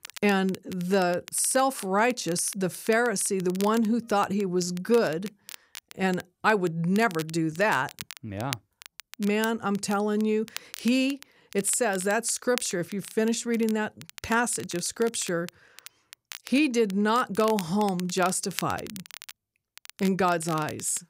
And the self righteous, the Pharisee, the one who thought he was good, and I would never do that. Yeah man i'm telling you he it says that scripture if you finish reading that passage of scripture he did not go home justified in god's eyes